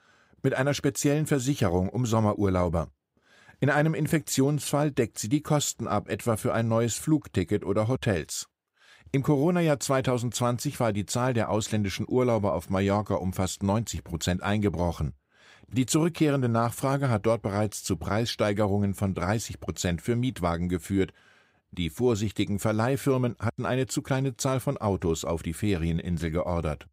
mit einer speziellen Versicherung um Sommerurlauber. In einem Infektionsfall deckt sie die Kosten ab, etwa für ein neues Flugticket oder Hotels. Im Corona-Jahr 2020 war die Zahl der ausländischen Urlauber auf Mallorca um fast 90 Prozent eingebrochen. Die zurückkehrende Nachfrage hat dort bereits zu Preissteigerungen von 30 Prozent für Mietwagen geführt. Die vorsichtigen Verleihfirmen hatten eine zu kleine Zahl von Autos auf die Ferieninsel geordert.